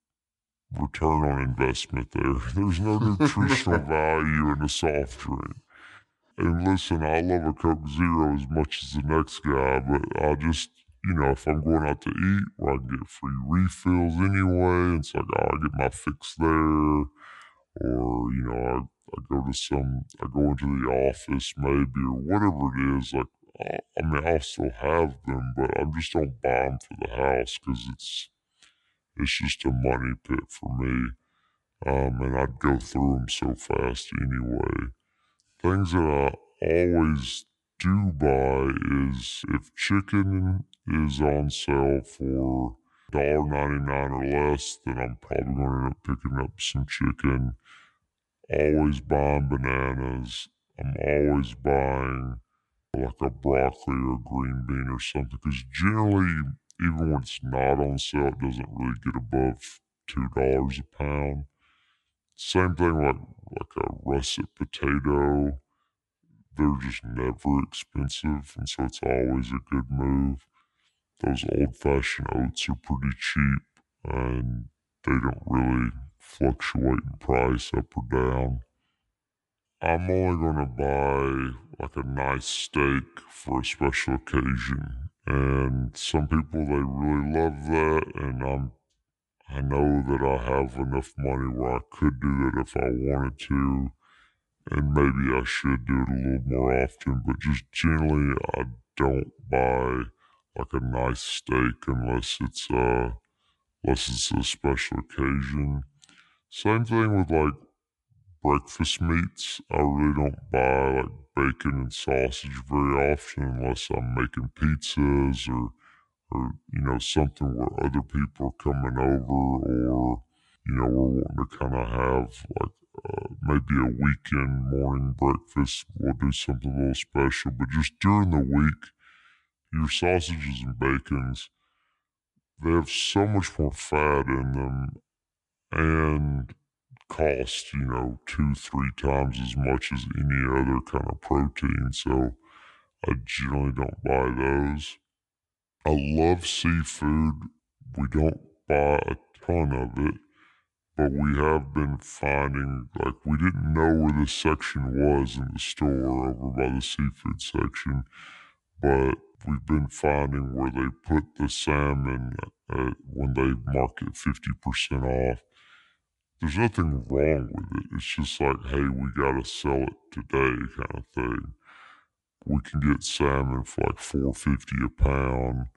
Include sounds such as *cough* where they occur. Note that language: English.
return on investment there. There's no nutritional *laughs* value in a soft drink and listen i love a coke zero as much as the next guy but i just you know if i'm going out to eat where i can get free refills anyway it's like oh, i get my fix there or you know I, I go to some i go into the office maybe or whatever it is like i, I mean i'll still have them but i'm just don't buy them for the house because it's it's just a money pit for me um, and i'd go through them so fast anyway things that i always do buy is if chicken is on sale for $1.99 or less then i'm probably going to end up picking up some chicken always buying bananas I'm always buying like a broccoli or a green bean or something. Cause generally even when it's not on sale, it doesn't really get above two dollars a pound. Same thing like like a russet potato. They're just never expensive. And so it's always a good move. Those old fashioned oats are pretty cheap and they don't really fluctuate in price up or down. I'm only gonna buy like a nice steak for a special occasion. And some people they really love that. And I'm I know that I have enough money where I could do that if I wanted to and maybe I should do it a little more often but just generally I don't buy like a nice steak unless it's a unless it's a special occasion same thing with like breakfast meats I really don't buy like bacon and sausage very often unless I'm making pizzas or or you know something where other people are coming over or you know we're wanting to kind of have like uh, maybe a weekend morning breakfast we'll do something a little special but just during the week your sausages and bacons they have so much more fat in them and cost, you know, 2 3 times as much as any other kind of protein. So, I generally don't buy those. I love seafood. We don't buy a ton of it, but we have been finding like we didn't know where the section was in the store over by the seafood section, but we've been finding where they put the salmon at, when they market 50% off. There's nothing wrong with it. It's just like, "Hey, we got to sell it today," kind of thing. We can get salmon for like 450 a pound